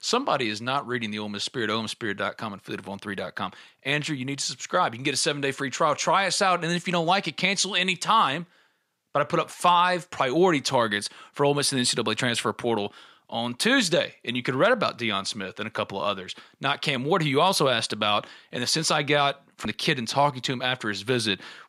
Somebody is not reading the Ole Miss Spirit, omspirit.com and one 3com Andrew, you need to subscribe. You can get a seven-day free trial. Try us out, and if you don't like it, cancel any time. But I put up five priority targets for Ole Miss and the NCAA Transfer Portal on Tuesday, and you could read about Deion Smith and a couple of others. Not Cam Ward, who you also asked about. And the sense I got from the kid and talking to him after his visit